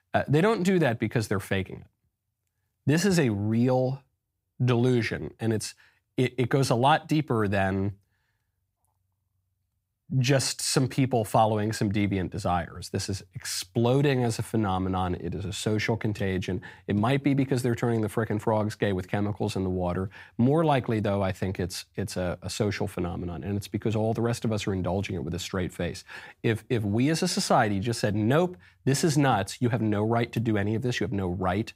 Uh, they don't do that because they're faking it. This is a real delusion, and it's it, it goes a lot deeper than. Just some people following some deviant desires, this is exploding as a phenomenon. It is a social contagion. It might be because they 're turning the frickin frogs gay with chemicals in the water. More likely though, I think it's it 's a, a social phenomenon, and it 's because all the rest of us are indulging it with a straight face if If we as a society just said, "Nope, this is nuts. You have no right to do any of this. You have no right